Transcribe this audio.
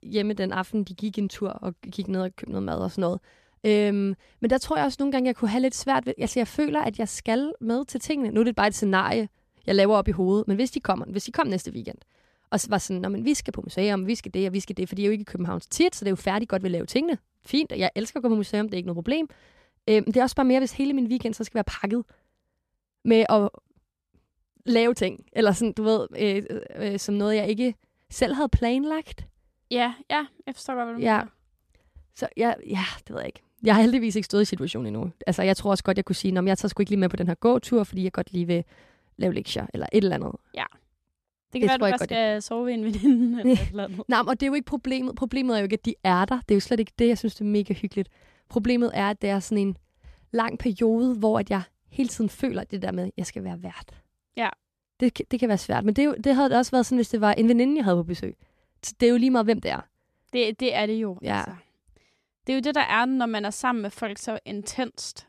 hjemme den aften, de gik en tur og gik ned og købte noget mad og sådan noget. Øh, men der tror jeg også at nogle gange, jeg kunne have lidt svært ved... Altså, jeg føler, at jeg skal med til tingene. Nu er det bare et scenarie, jeg laver op i hovedet. Men hvis de kommer, hvis de kommer næste weekend, og så var sådan, at vi skal på museum, vi skal det, og vi skal det, fordi jeg er jo ikke i Københavns tid, så det er jo færdigt godt, ved at lave tingene fint, og jeg elsker at gå på museum, det er ikke noget problem. det er også bare mere, hvis hele min weekend så skal være pakket med at lave ting, eller sådan, du ved, øh, øh, øh, som noget, jeg ikke selv havde planlagt. Ja, ja, jeg forstår godt, hvad du ja. Måler. Så ja, ja, det ved jeg ikke. Jeg har heldigvis ikke stået i situationen endnu. Altså, jeg tror også godt, jeg kunne sige, at jeg tager skulle ikke lige med på den her gåtur, fordi jeg godt lige vil lave lektier eller et eller andet. Ja. Det, det kan være, jeg bare ikke skal det være, at du skal sove ved en veninde. Eller et eller andet. Nej, og det er jo ikke problemet. Problemet er jo ikke, at de er der. Det er jo slet ikke det, jeg synes, det er mega hyggeligt. Problemet er, at det er sådan en lang periode, hvor at jeg hele tiden føler at det der med, at jeg skal være værd. Ja. Det, det kan være svært. Men det, det havde også været sådan, hvis det var en veninde, jeg havde på besøg. Så det er jo lige meget, hvem det er. Det, det er det jo. Ja. Altså. Det er jo det, der er, når man er sammen med folk så intenst. Mm.